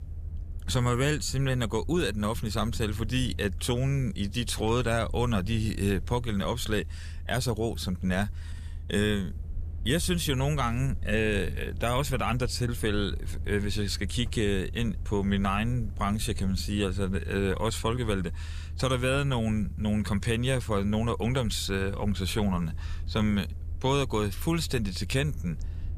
som har valgt simpelthen at gå ud af den offentlige samtale, fordi at tonen i de tråde, der er under de øh, pågældende opslag, er så rå som den er. Øh, jeg synes jo nogle gange, øh, der har også været andre tilfælde, øh, hvis jeg skal kigge ind på min egen branche, kan man sige, altså øh, også folkevalgte, så har der været nogle, nogle kampagner for nogle af ungdomsorganisationerne, øh, som både er gået fuldstændig til kanten,